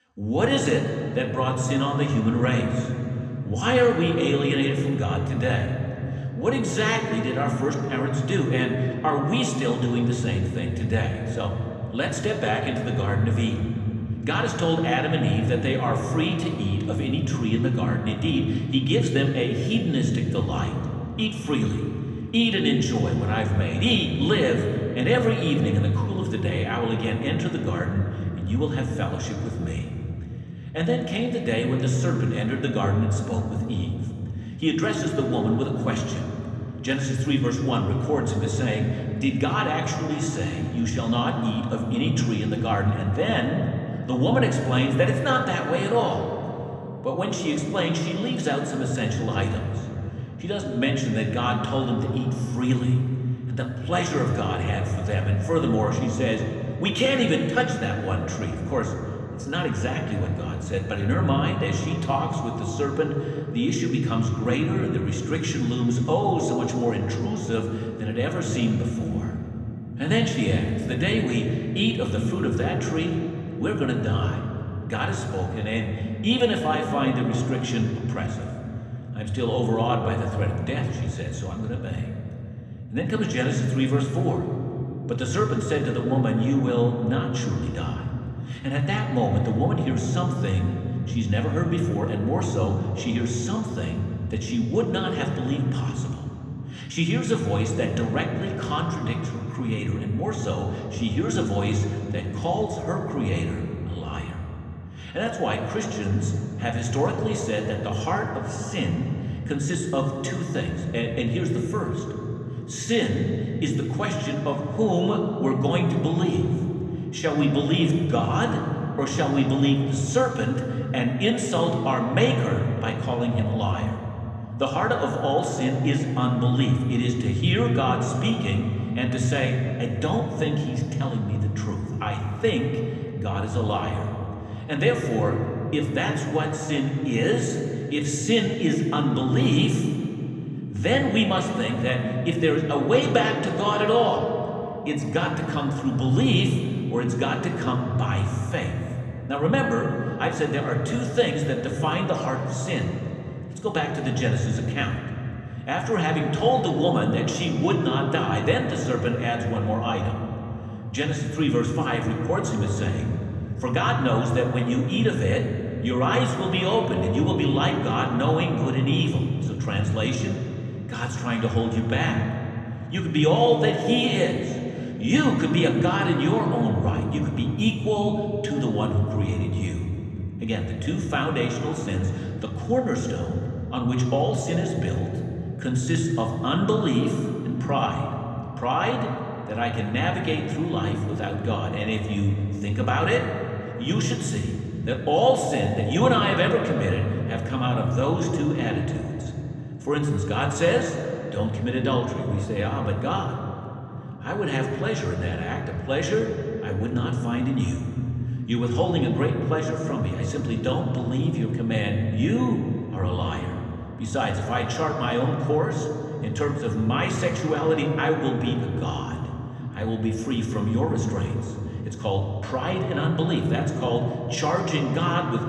what is it that brought sin on the human race? Why are we alienated from God today? What exactly did our first parents do? And are we still doing the same thing today? So let's step back into the Garden of Eden. God has told Adam and Eve that they are free to eat of any tree in the garden. Indeed, He gives them a hedonistic delight. Eat freely eat and enjoy what i've made eat live and every evening in the cool of the day i will again enter the garden and you will have fellowship with me. and then came the day when the serpent entered the garden and spoke with eve he addresses the woman with a question genesis 3 verse 1 records him as saying did god actually say you shall not eat of any tree in the garden and then the woman explains that it's not that way at all but when she explains she leaves out some essential items. She doesn't mention that God told them to eat freely and the pleasure of God had for them. And furthermore, she says, we can't even touch that one tree. Of course, that's not exactly what God said, but in her mind, as she talks with the serpent, the issue becomes greater and the restriction looms, oh, so much more intrusive than it ever seemed before. And then she adds, the day we eat of the fruit of that tree, we're going to die. God has spoken. And even if I find the restriction oppressive, I'm still overawed by the threat of death, she says, so I'm going to obey. And then comes Genesis 3, verse 4. But the serpent said to the woman, You will not surely die. And at that moment, the woman hears something she's never heard before, and more so, she hears something that she would not have believed possible. She hears a voice that directly contradicts her Creator, and more so, she hears a voice that calls her Creator a liar. And that's why Christians. Have historically said that the heart of sin consists of two things, and, and here's the first. Sin is the question of whom we're going to believe. Shall we believe God, or shall we believe the serpent and insult our Maker by calling him a liar? The heart of all sin is unbelief. It is to hear God speaking and to say, I don't think he's telling me the truth. I think God is a liar. And therefore, if that's what sin is, if sin is unbelief, then we must think that if there's a way back to God at all, it's got to come through belief or it's got to come by faith. Now remember, I've said there are two things that define the heart of sin. Let's go back to the Genesis account. After having told the woman that she would not die, then the serpent adds one more item. Genesis 3, verse 5 records him as saying, For God knows that when you eat of it, your eyes will be opened and you will be like God, knowing good and evil. So, translation, God's trying to hold you back. You could be all that He is. You could be a God in your own right. You could be equal to the one who created you. Again, the two foundational sins, the cornerstone on which all sin is built, consists of unbelief and pride. Pride that I can navigate through life without God. And if you think about it, you should see. That all sin that you and I have ever committed have come out of those two attitudes. For instance, God says, Don't commit adultery. We say, Ah, but God, I would have pleasure in that act, a pleasure I would not find in you. You're withholding a great pleasure from me. I simply don't believe your command. You are a liar. Besides, if I chart my own course in terms of my sexuality, I will be a God. I will be free from your restraints it's called pride and unbelief that's called charging god with